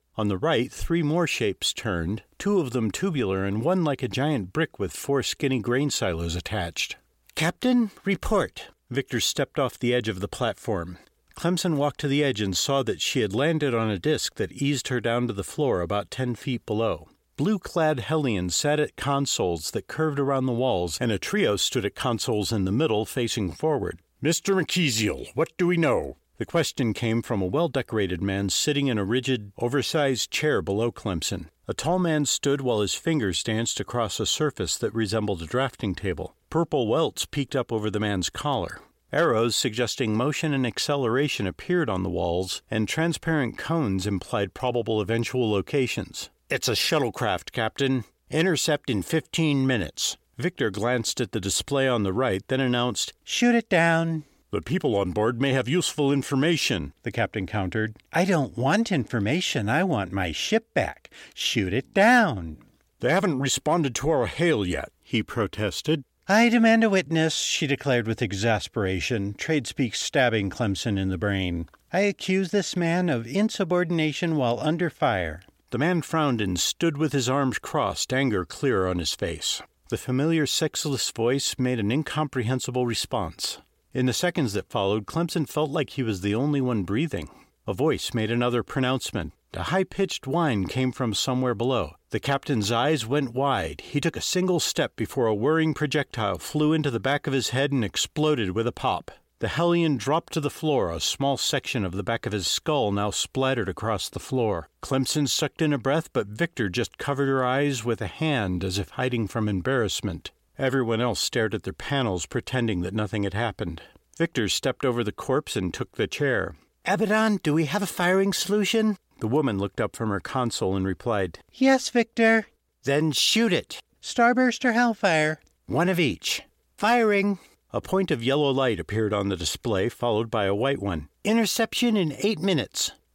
On the right three more shapes turned, two of them tubular and one like a giant brick with four skinny grain silos attached. Captain, report Victor stepped off the edge of the platform. Clemson walked to the edge and saw that she had landed on a disk that eased her down to the floor about ten feet below. Blue clad hellions sat at consoles that curved around the walls, and a trio stood at consoles in the middle, facing forward. Mr. McKeesiel, what do we know? The question came from a well decorated man sitting in a rigid, oversized chair below Clemson. A tall man stood while his fingers danced across a surface that resembled a drafting table. Purple welts peeked up over the man's collar. Arrows suggesting motion and acceleration appeared on the walls, and transparent cones implied probable eventual locations. It's a shuttlecraft, Captain. Intercept in fifteen minutes. Victor glanced at the display on the right, then announced, Shoot it down. The people on board may have useful information, the Captain countered. I don't want information, I want my ship back. Shoot it down. They haven't responded to our hail yet, he protested. I demand a witness, she declared with exasperation. Trade speaks stabbing Clemson in the brain. I accuse this man of insubordination while under fire. The man frowned and stood with his arms crossed, anger clear on his face. The familiar sexless voice made an incomprehensible response. In the seconds that followed, Clemson felt like he was the only one breathing. A voice made another pronouncement. A high pitched whine came from somewhere below. The captain's eyes went wide. He took a single step before a whirring projectile flew into the back of his head and exploded with a pop. The hellion dropped to the floor, a small section of the back of his skull now splattered across the floor. Clemson sucked in a breath, but Victor just covered her eyes with a hand as if hiding from embarrassment. Everyone else stared at their panels, pretending that nothing had happened. Victor stepped over the corpse and took the chair. Abaddon, do we have a firing solution? The woman looked up from her console and replied Yes, Victor. Then shoot it. Starburst or hellfire. One of each. Firing. A point of yellow light appeared on the display, followed by a white one. Interception in eight minutes.